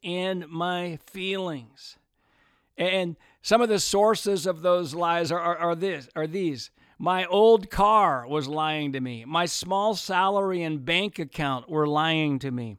and my feelings. And some of the sources of those lies are, are, are this, are these. My old car was lying to me. My small salary and bank account were lying to me.